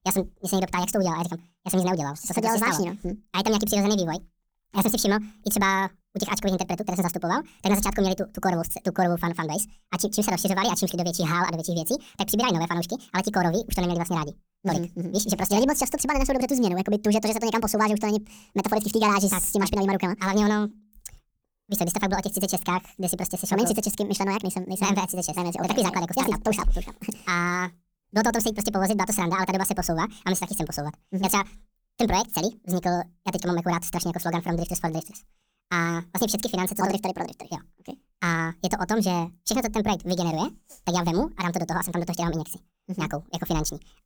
Já jsem, mě se někdo ptá, jak jsi to udělal, a já říkám, já jsem nic neudělal, to jsi se to dělal prostě zváždň, stalo. No. Hmm. A je tam nějaký přirozený vývoj. Já jsem si všiml i třeba, u těch Ačkových interpretů, které jsem zastupoval, tak na začátku měli tu, tu, core-ovou, tu core-ovou fan fanbase. A čím, čím se rozšiřovali a čím šli do větších hál a do větších věcí, tak přibírali nové fanoušky, ale ti koroví už to neměli vlastně rádi. Tolik. Mm-hmm. Víš? Že prostě... Lidi moc často třeba nenesou dobře tu změnu. Jakoby tu, že to, že se to někam posouvá, že už to není metaforicky v té garáži tak, s těma špinavými rukama. A hlavně ono... Víš co, když to fakt bylo o těch 36, kde si prostě si šel. Promiň, byl... 36 myšleno, jak nejsem. MVE nejsem... BMW 36. BMW okay, to je takový okay. základ, jako startup. Jasný, to už prostě. chápu, to už chápu. A bylo to o tom se jít prostě povozit, byla to sranda, ale ta doba se posouvá a my se taky chceme posouvat. Mm-hmm. Já třeba ten projekt celý vznikl, já teďka mám jako rád strašně jako slogan From Drifters for Drifters. A vlastně všechny finance, co. Od to... Driftery pro Driftery. Jo. Okay. A je to o tom, že Všechno, co ten projekt vygeneruje, tak já vemu a dám to do toho, a jsem tam do toho ještě dávám injekci. Mm-hmm. Nějakou, jako finanční.